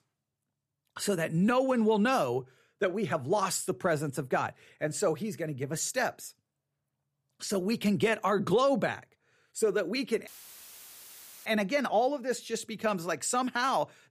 so that no one will know that we have lost the presence of god and so he's going to give us steps so we can get our glow back so that we can and again all of this just becomes like somehow